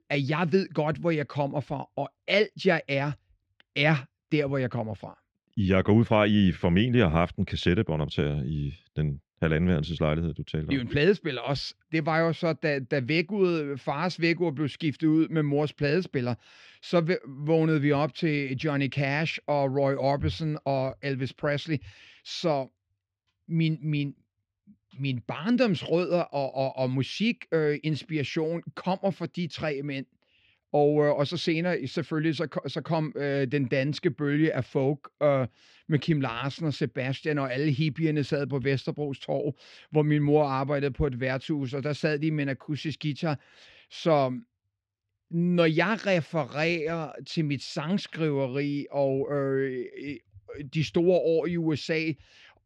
at jeg ved godt, hvor jeg kommer fra, og alt jeg er, er der, hvor jeg kommer fra. Jeg går ud fra, at I formentlig har haft en kassettebåndoptager i den halvandværelseslejlighed, du talte om. Det er jo en pladespiller også. Det var jo så, da, da væk-ud, fars væggeord blev skiftet ud med mors pladespiller, så vågnede vi op til Johnny Cash og Roy Orbison og Elvis Presley. Så min, min min barndomsrødder og, og, og musikinspiration øh, kommer fra de tre mænd. Og, øh, og så senere, selvfølgelig, så, så kom øh, den danske bølge af folk øh, med Kim Larsen og Sebastian, og alle hippierne sad på Vesterbro's Torv, hvor min mor arbejdede på et værtshus, og der sad de med en akustisk gitar. Så når jeg refererer til mit sangskriveri og øh, de store år i USA